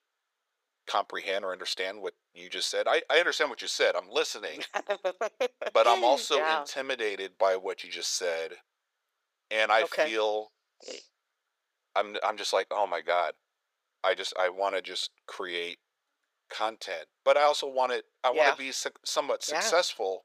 comprehend or understand what you just said i, I understand what you said i'm listening but i'm also yeah. intimidated by what you just said and i okay. feel i'm i'm just like oh my god i just i want to just create content but i also want it i yeah. want to be su- somewhat successful